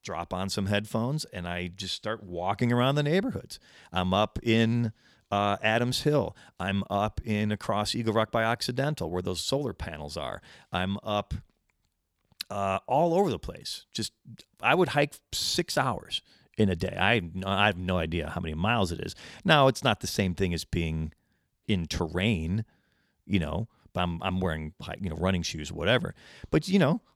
drop on some headphones and I just start walking around the neighborhoods. I'm up in uh, Adams Hill. I'm up in across Eagle Rock by Occidental where those solar panels are. I'm up. Uh, all over the place. Just I would hike six hours in a day. I I have no idea how many miles it is. Now it's not the same thing as being in terrain, you know. But I'm I'm wearing you know running shoes, whatever. But you know,